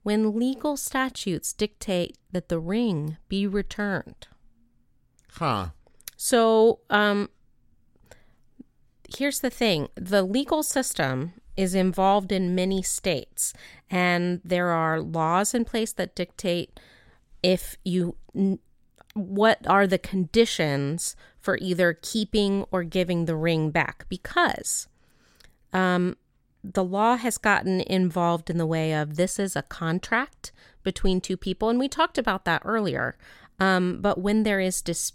when legal statutes dictate that the ring be returned, huh? So, um, here's the thing: the legal system is involved in many states, and there are laws in place that dictate if you, n- what are the conditions for either keeping or giving the ring back? Because, um the law has gotten involved in the way of this is a contract between two people and we talked about that earlier um but when there is